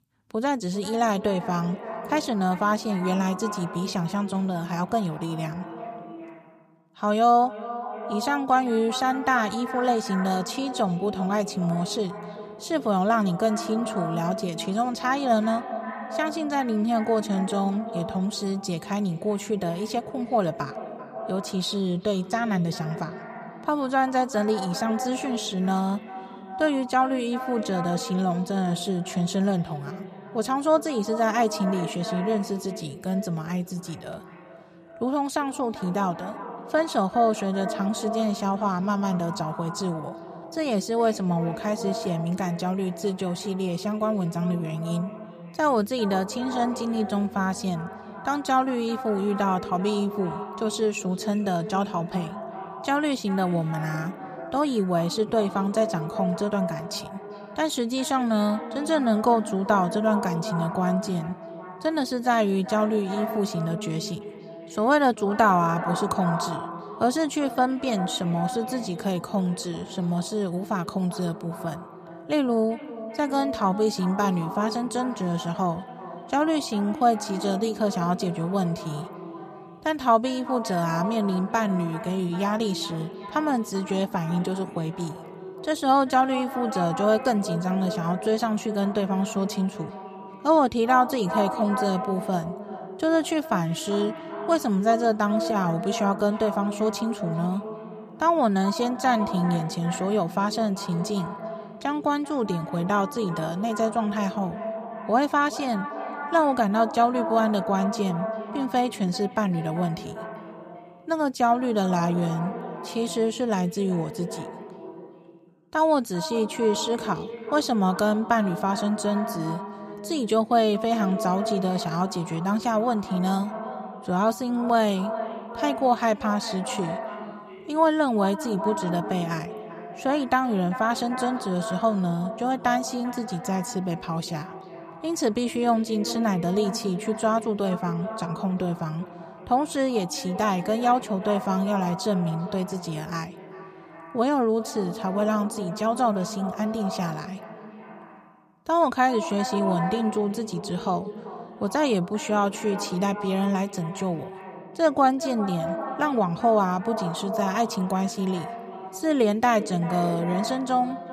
，不再只是依赖对方。开始呢，发现原来自己比想象中的还要更有力量。好哟，以上关于三大依附类型的七种不同爱情模式。是否有让你更清楚了解其中的差异了呢？相信在聆听的过程中，也同时解开你过去的一些困惑了吧，尤其是对渣男的想法。泡芙传在整理以上资讯时呢，对于焦虑依附者的形容真的是全身认同啊！我常说自己是在爱情里学习认识自己跟怎么爱自己的，如同上述提到的，分手后随着长时间的消化，慢慢的找回自我。这也是为什么我开始写敏感焦虑自救系列相关文章的原因。在我自己的亲身经历中发现，当焦虑依附遇到逃避依附，就是俗称的焦逃配。焦虑型的我们啊，都以为是对方在掌控这段感情，但实际上呢，真正能够主导这段感情的关键，真的是在于焦虑依附型的觉醒。所谓的主导啊，不是控制。而是去分辨什么是自己可以控制，什么是无法控制的部分。例如，在跟逃避型伴侣发生争执的时候，焦虑型会急着立刻想要解决问题；但逃避依附者啊，面临伴侣给予压力时，他们直觉反应就是回避。这时候，焦虑依附者就会更紧张的想要追上去跟对方说清楚。而我提到自己可以控制的部分，就是去反思。为什么在这当下，我必须要跟对方说清楚呢？当我能先暂停眼前所有发生的情境，将关注点回到自己的内在状态后，我会发现，让我感到焦虑不安的关键，并非全是伴侣的问题。那个焦虑的来源，其实是来自于我自己。当我仔细去思考，为什么跟伴侣发生争执，自己就会非常着急的想要解决当下的问题呢？主要是因为太过害怕失去，因为认为自己不值得被爱，所以当与人发生争执的时候呢，就会担心自己再次被抛下，因此必须用尽吃奶的力气去抓住对方、掌控对方，同时也期待跟要求对方要来证明对自己的爱。唯有如此，才会让自己焦躁的心安定下来。当我开始学习稳定住自己之后。我再也不需要去期待别人来拯救我，这关键点让往后啊，不仅是在爱情关系里，是连带整个人生中